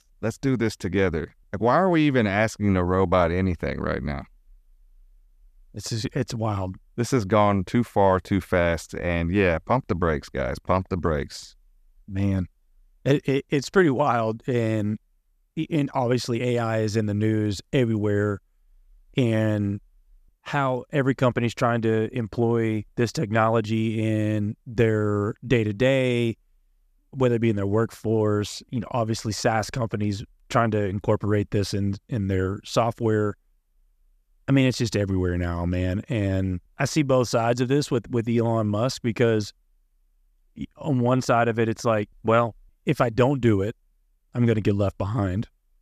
Let's do this together. Like, why are we even asking the robot anything right now? It's just, it's wild this has gone too far too fast and yeah pump the brakes guys pump the brakes man it, it, it's pretty wild and, and obviously ai is in the news everywhere and how every company's trying to employ this technology in their day-to-day whether it be in their workforce you know obviously saas companies trying to incorporate this in in their software I mean, it's just everywhere now, man. And I see both sides of this with, with Elon Musk because on one side of it it's like, well, if I don't do it, I'm gonna get left behind.